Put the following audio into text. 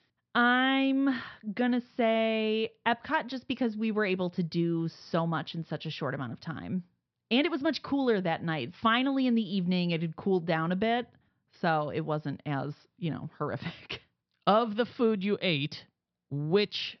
I'm going to say Epcot just because we were able to do so much in such a short amount of time. And it was much cooler that night. Finally in the evening, it had cooled down a bit, so it wasn't as, you know, horrific. Of the food you ate, which